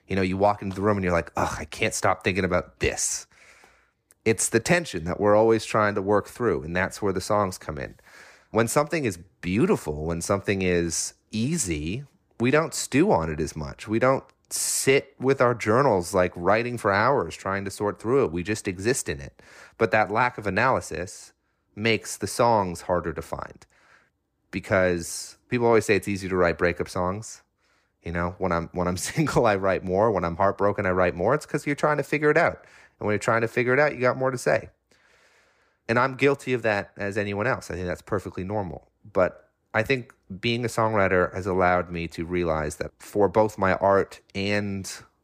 You know, you walk into the room and you're like, oh, I can't stop thinking about this. It's the tension that we're always trying to work through. And that's where the songs come in. When something is beautiful, when something is easy, we don't stew on it as much. We don't sit with our journals, like writing for hours trying to sort through it. We just exist in it. But that lack of analysis makes the songs harder to find because. People always say it's easy to write breakup songs. You know, when I'm when I'm single I write more, when I'm heartbroken I write more. It's cuz you're trying to figure it out. And when you're trying to figure it out, you got more to say. And I'm guilty of that as anyone else. I think that's perfectly normal. But I think being a songwriter has allowed me to realize that for both my art and